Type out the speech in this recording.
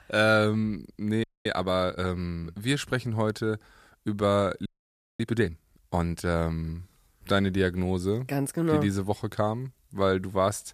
Ähm, nee, aber ähm, wir sprechen heute über Lipödem und ähm, deine Diagnose, Ganz genau. die diese Woche kam, weil du warst